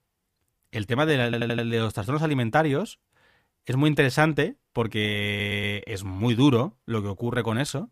El tema de, la, de los trastornos alimentarios... Es muy interesante porque es muy duro lo que ocurre con eso.